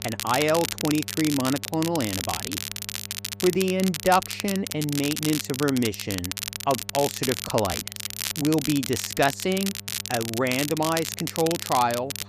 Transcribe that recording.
an IL 23 monoclonal antibody, for the induction and maintenance of remission of ulcerative colitis. We'll be discussing a randomized controlled trial